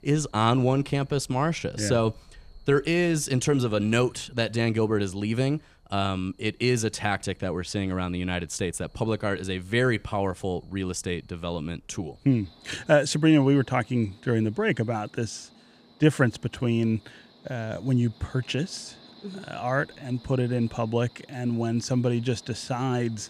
is on one campus marsha yeah. so there is, in terms of a note that Dan Gilbert is leaving, um, it is a tactic that we're seeing around the United States that public art is a very powerful real estate development tool. Hmm. Uh, Sabrina, we were talking during the break about this difference between uh, when you purchase uh, art and put it in public and when somebody just decides